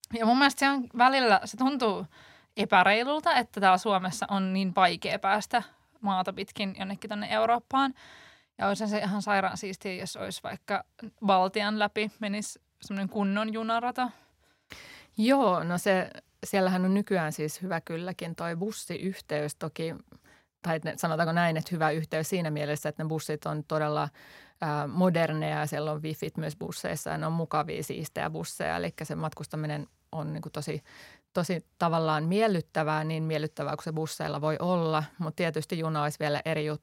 Ja mun mielestä se välillä, se tuntuu epäreilulta, että täällä Suomessa on niin vaikea päästä maata pitkin jonnekin tänne Eurooppaan. Ja olisihan se ihan sairaan siistiä, jos olisi vaikka valtian läpi menisi semmoinen kunnon junarata. Joo, no se, siellähän on nykyään siis hyvä kylläkin toi bussiyhteys toki. Tai sanotaanko näin, että hyvä yhteys siinä mielessä, että ne bussit on todella ää, moderneja ja siellä on wifit myös busseissa ja ne on mukavia, siistejä busseja. Eli se matkustaminen on niin kuin tosi, tosi tavallaan miellyttävää, niin miellyttävää kuin se busseilla voi olla, mutta tietysti juna olisi vielä eri